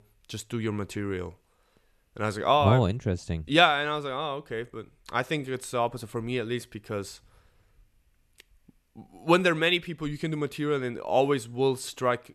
just do your material." And I was like, "Oh, oh interesting." Yeah, and I was like, "Oh, okay," but I think it's the opposite for me at least because. When there are many people, you can do material and always will strike